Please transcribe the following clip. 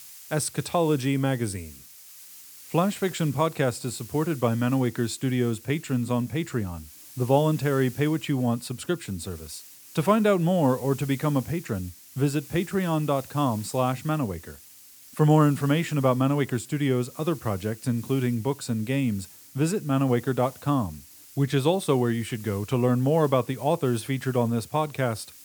Eschatology Magazine. Flash Fiction Podcast is supported by Manowaker Studios patrons on Patreon. The Voluntary Pay What You Want subscription service. To find out more or to become a patron, visit patreon.com/slash Manawaker. For more information about Manawaker Studios' other projects, including books and games, visit Manawaker.com, which is also where you should go to learn more about the authors featured on this podcast